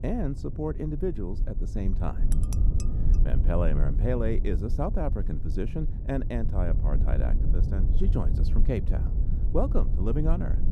and support individuals at the same time. mempele rempele is a south african physician and anti-apartheid activist and she joins us from cape town. welcome to living on earth.